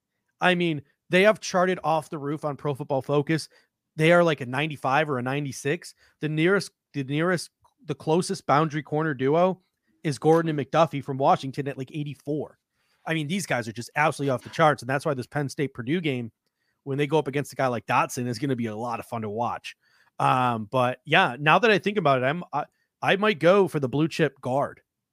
I mean, they have charted off the roof on pro football focus. They are like a 95 or a 96. The nearest, the nearest, the closest boundary corner duo is Gordon and McDuffie from Washington at like 84. I mean, these guys are just absolutely off the charts, and that's why this Penn State Purdue game, when they go up against a guy like Dotson, is going to be a lot of fun to watch. Um, but yeah, now that I think about it, I'm, i I might go for the blue chip guard